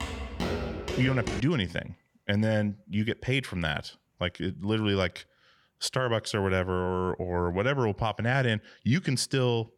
you don't have to do anything and then you get paid from that like it literally like Starbucks or whatever, or, or whatever, will pop an ad in. You can still,